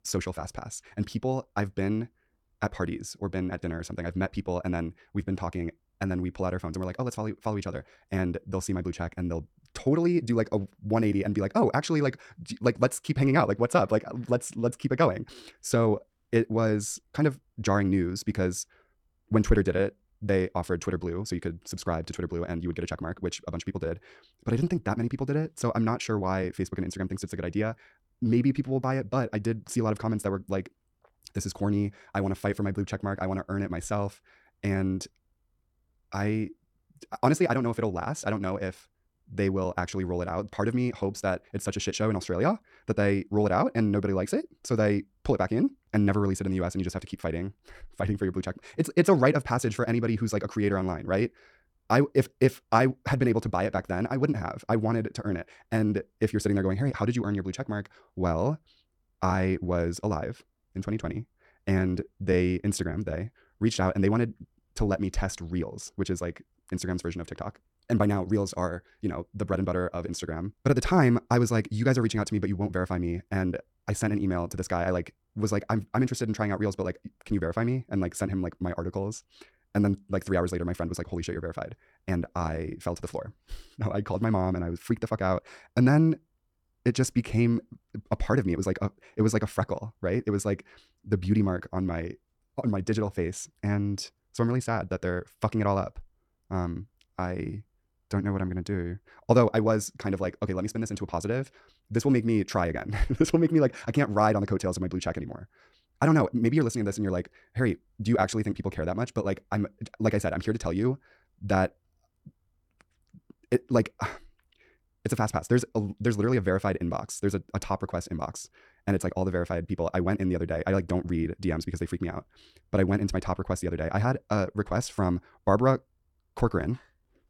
social fast pass and people i've been at parties or been at dinner or something i've met people and then we've been talking and then we pull out our phones and we're like oh let's follow follow each other and they'll see my blue check and they'll totally do like a 180 and be like oh actually like like let's keep hanging out like what's up like let's let's keep it going so it was kind of jarring news because when twitter did it they offered twitter blue so you could subscribe to twitter blue and you would get a check mark which a bunch of people did but i didn't think that many people did it so i'm not sure why facebook and instagram thinks it's a good idea Maybe people will buy it, but I did see a lot of comments that were like, This is corny. I want to fight for my blue check mark. I want to earn it myself. And I honestly, I don't know if it'll last. I don't know if they will actually roll it out. Part of me hopes that it's such a shit show in Australia that they roll it out and nobody likes it. So they pull it back in. And never release it in the US and you just have to keep fighting, fighting for your blue check. It's it's a rite of passage for anybody who's like a creator online, right? I if if I had been able to buy it back then, I wouldn't have. I wanted to earn it. And if you're sitting there going, Harry, how did you earn your blue check mark? Well, I was alive in 2020 and they Instagram, they reached out and they wanted to let me test reels which is like Instagram's version of TikTok and by now reels are you know the bread and butter of Instagram but at the time I was like you guys are reaching out to me but you won't verify me and I sent an email to this guy I like was like I'm I'm interested in trying out reels but like can you verify me and like sent him like my articles and then like 3 hours later my friend was like holy shit you're verified and i fell to the floor no i called my mom and i was freaked the fuck out and then it just became a part of me it was like a it was like a freckle right it was like the beauty mark on my on my digital face and so i'm really sad that they're fucking it all up um, i don't know what i'm going to do Although I was kind of like, okay, let me spin this into a positive. This will make me try again. this will make me like I can't ride on the coattails of my blue check anymore. I don't know. Maybe you're listening to this and you're like, "Harry, do you actually think people care that much?" But like I'm like I said, I'm here to tell you that it like It's a fast pass. There's a, there's literally a verified inbox. There's a, a top request inbox, and it's like all the verified people. I went in the other day. I like don't read DMs because they freak me out, but I went into my top request the other day. I had a request from Barbara Corcoran,